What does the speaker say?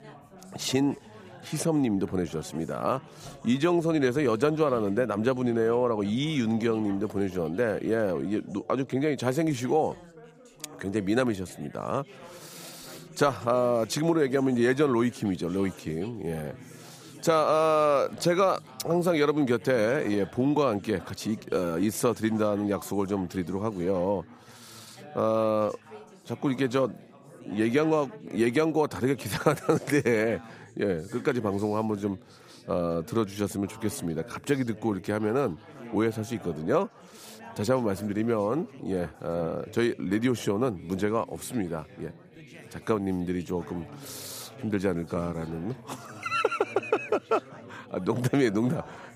신 희섭 님도 보내주셨습니다. 이정선이 돼서 여잔 줄 알았는데, 남자분이네요. 라고 이윤경 님도 보내주셨는데, 예, 아주 굉장히 잘생기시고, 굉장히 미남이셨습니다. 자, 아, 지금으로 얘기하면 이제 예전 로이킴이죠. 로이킴. 예. 자, 아, 제가 항상 여러분 곁에, 예, 봉과 함께 같이 있, 어, 있어 드린다는 약속을 좀 드리도록 하고요. 아, 자꾸 이렇게 저, 얘기한, 거, 얘기한 거와 다르게 기대가 다는데 예, 끝까지 방송을 한번 좀 어, 들어주셨으면 좋겠습니다. 갑자기 듣고 이렇게 하면 은 오해할 수 있거든요. 다시 한번 말씀드리면, 예, 어, 저희 레디오 쇼는 문제가 없습니다. 예, 작가님들이 조금 힘들지 않을까라는. 아, 농담이에요, 농담,